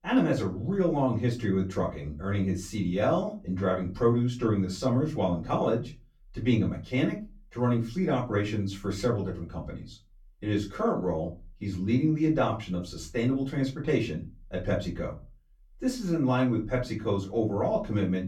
Adam has a real long history with trucking, earning his CDL and driving produce during the summers while in college, to being a mechanic, to running fleet operations for several different companies. In his current role, he's leading the adoption of sustainable transportation at PepsiCo. This is in line with PepsiCo's overall commitment